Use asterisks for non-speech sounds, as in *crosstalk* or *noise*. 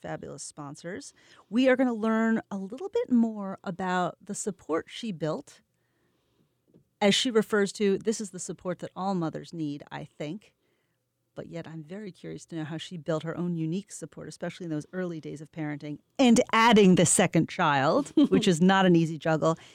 sponsors, we are going to learn a little bit more about the support she built. As she refers to, this is the support that all mothers need, I think. But yet, I'm very curious to know how she built her own unique support, especially in those early days of parenting and adding the second child, *laughs* which is not an easy juggle.